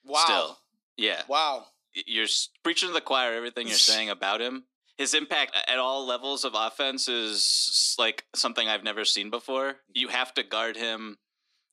Wow. Still. yeah. Wow. You're preaching to the choir everything you're saying about him. His impact at all levels of offense is like something I've never seen before. You have to guard him.